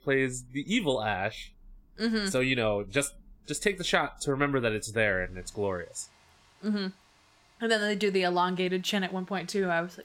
plays the evil Ash. Mm-hmm. So you know, just just take the shot to remember that it's there and it's glorious. Mm-hmm. And then they do the elongated chin at one point too. I was like,